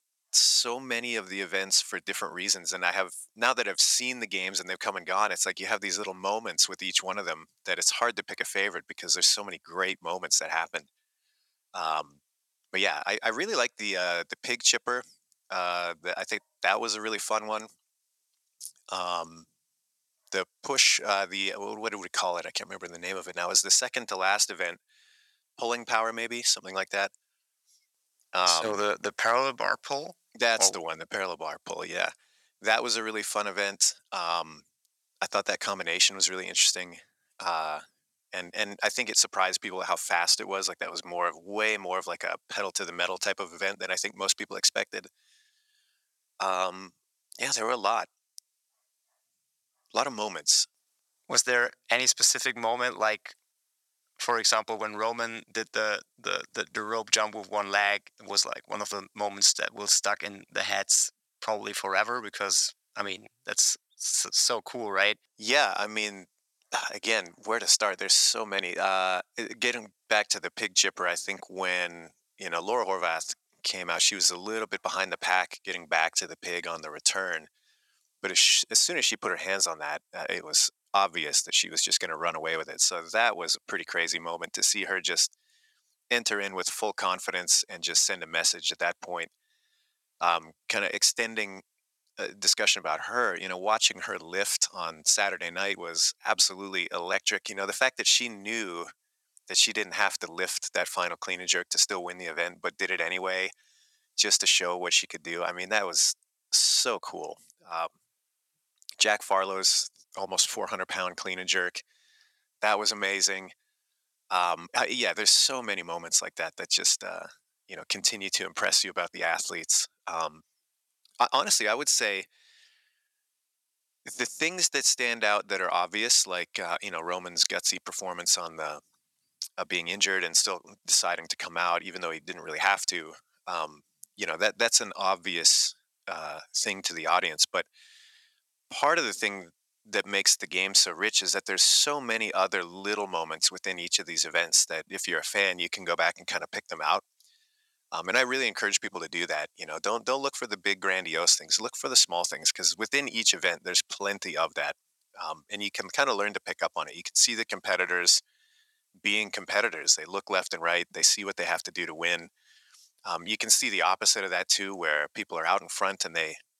so many of the events for different reasons. and I have now that I've seen the games and they've come and gone, it's like you have these little moments with each one of them that it's hard to pick a favorite because there's so many great moments that happen. Um, but yeah, I, I really like the uh, the pig chipper. Uh, the, I think that was a really fun one. Um, the push uh, the what do we call it? I can't remember the name of it. Now it was the second to last event. Pulling power, maybe something like that. Um, so the the parallel bar pull—that's oh. the one. The parallel bar pull, yeah. That was a really fun event. Um, I thought that combination was really interesting, uh, and and I think it surprised people how fast it was. Like that was more of way more of like a pedal to the metal type of event than I think most people expected. Um, yeah, there were a lot, a lot of moments. Was there any specific moment like? for example when roman did the, the, the, the rope jump with one leg it was like one of the moments that will stuck in the heads probably forever because i mean that's s- so cool right yeah i mean again where to start there's so many uh, getting back to the pig chipper i think when you know laura horvath came out she was a little bit behind the pack getting back to the pig on the return but as, sh- as soon as she put her hands on that uh, it was obvious that she was just going to run away with it. So that was a pretty crazy moment to see her just enter in with full confidence and just send a message at that point um kind of extending a discussion about her. You know, watching her lift on Saturday night was absolutely electric. You know, the fact that she knew that she didn't have to lift that final clean and jerk to still win the event but did it anyway just to show what she could do. I mean, that was so cool. Um Jack Farlow's almost four hundred pound clean and jerk. That was amazing. Um, uh, yeah, there's so many moments like that that just uh, you know continue to impress you about the athletes. Um, I, honestly, I would say the things that stand out that are obvious, like uh, you know Roman's gutsy performance on the uh, being injured and still deciding to come out, even though he didn't really have to. Um, you know that that's an obvious uh, thing to the audience, but. Part of the thing that makes the game so rich is that there's so many other little moments within each of these events that, if you're a fan, you can go back and kind of pick them out. Um, and I really encourage people to do that. You know, don't don't look for the big grandiose things. Look for the small things because within each event, there's plenty of that, um, and you can kind of learn to pick up on it. You can see the competitors being competitors. They look left and right. They see what they have to do to win. Um, you can see the opposite of that too, where people are out in front and they.